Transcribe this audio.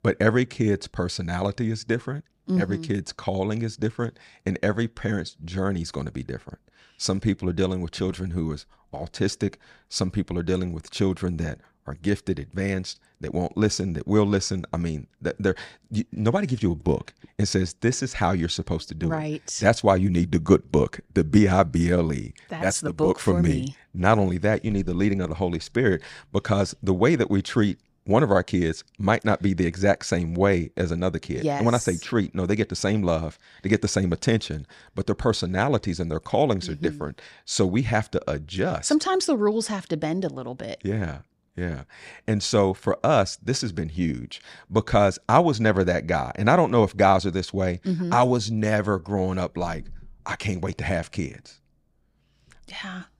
But every kid's personality is different. Mm-hmm. every kid's calling is different, and every parent's journey is going to be different. Some people are dealing with children who is autistic. Some people are dealing with children that are gifted, advanced. That won't listen. That will listen. I mean, that there. Nobody gives you a book and says this is how you're supposed to do right. it. That's why you need the good book, the B I B L E. That's, That's the, the book, book for, for me. me. Not only that, you need the leading of the Holy Spirit because the way that we treat one of our kids might not be the exact same way as another kid yes. and when i say treat no they get the same love they get the same attention but their personalities and their callings are mm-hmm. different so we have to adjust sometimes the rules have to bend a little bit yeah yeah and so for us this has been huge because i was never that guy and i don't know if guys are this way mm-hmm. i was never growing up like i can't wait to have kids yeah yeah